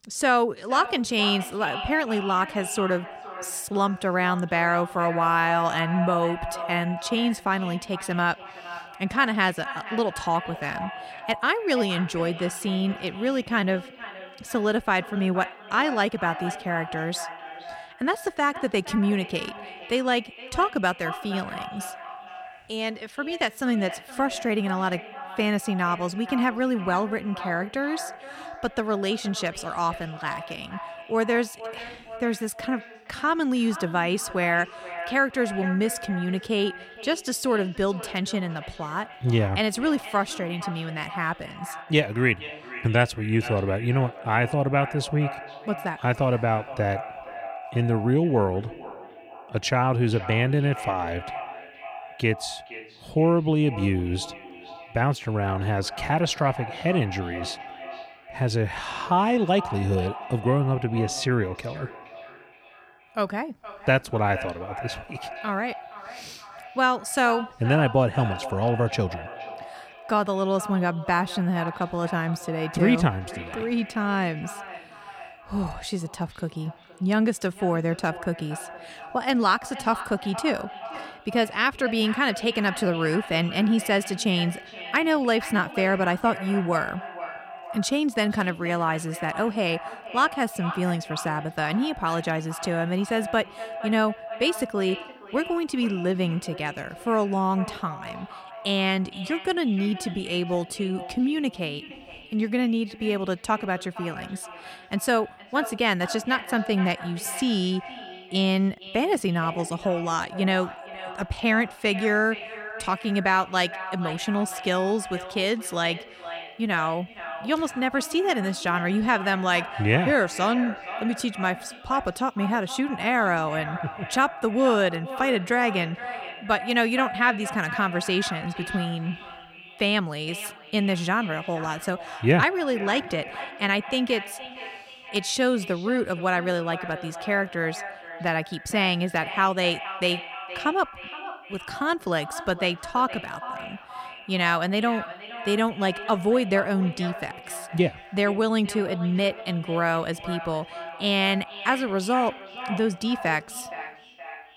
so Locke and Chains, apparently Locke has sort of slumped around the barrow for a while and moped, and Chains finally takes him up and kind of has a, a little talk with him. And I really enjoyed this scene. It really kind of solidified for me what I like about these characters. And that's the fact that they communicate. They like talk about their feelings. And for me that's something that's frustrating in a lot of fantasy novels. We can have really well-written characters, but the relationships are often lacking. Or there's there's this kind of commonly used device where characters will miscommunicate just to sort of build tension in the plot. Yeah. And it's really frustrating to me when that happens. Yeah, agreed. And that's what you thought about. It. You know what I thought about this week? What's that? I thought about that in the real world, a child who's abandoned at five gets horribly abused, bounced around, has catastrophic head injuries, has a high likelihood of growing up to be a serial killer. Okay. That's what I thought about this week. All right. Well, so. And then I bought helmets for all of our children. God, the littlest one got bashed in the head a couple of times today, too. Three times today. Three times. Oh, she's a tough cookie youngest of four they're tough cookies well and locke's a tough cookie too because after being kind of taken up to the roof and and he says to chains i know life's not fair but i thought you were and chains then kind of realizes that oh hey locke has some feelings for sabitha and he apologizes to him and he says but you know basically we're going to be living together for a long time and you're going to need to be able to communicate and you're going to need to be able to talk about your feelings. And so, once again, that's just not something that you see in fantasy novels a whole lot. You know, a parent figure talking about like emotional skills with kids like, you know, you almost never see that in this genre. You have them like, yeah. "Here, son, let me teach my f- papa taught me how to shoot an arrow and chop the wood and fight a dragon." But, you know, you don't have these kind of conversations between families in this genre a whole lot. So yeah. I really liked it and I think it's it shows the root of what I really like about these characters that I keep saying is that how they they come up with conflicts but they talk about them. You know, and they don't they don't like avoid their own defects. Yeah. They're willing to admit and grow as people and as a result those defects